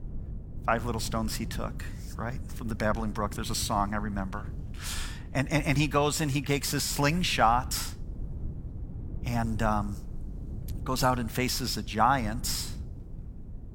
five little stones he took, right? From the Babbling Brook. There's a song I remember. And, and, and he goes and he takes his slingshot and um, goes out and faces a giant